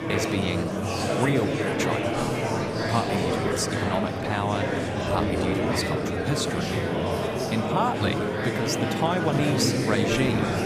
as being real China, partly due to its economic power and partly due to its cultural history. And partly because the Taiwanese regime